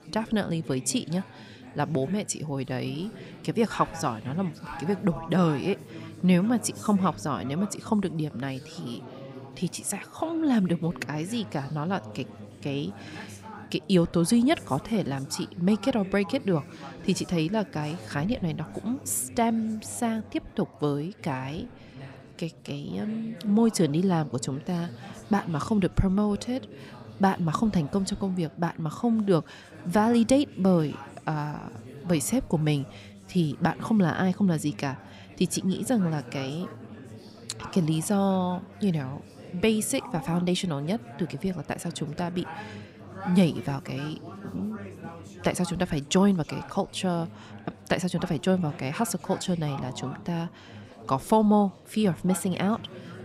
definitely với chị nhá. Là bố mẹ chị hồi đấy Cái việc học giỏi nó là một cái việc đổi đời ấy Nếu mà chị không học giỏi Nếu mà chị không được điểm này Thì thì chị sẽ không làm được một cái gì cả Nó là cái cái cái yếu tố duy nhất có thể làm chị make it or break it được thì chị thấy là cái khái niệm này nó cũng stem sang tiếp tục với cái cái cái um, môi trường đi làm của chúng ta bạn mà không được promoted bạn mà không thành công trong công việc bạn mà không được validate bởi uh, bởi sếp của mình thì bạn không là ai không là gì cả thì chị nghĩ rằng là cái cái lý do you know basic và foundational nhất từ cái việc là tại sao chúng ta bị nhảy vào cái tại sao chúng ta phải join vào cái culture tại sao chúng ta phải join vào cái hustle culture này là chúng ta có FOMO, fear of missing out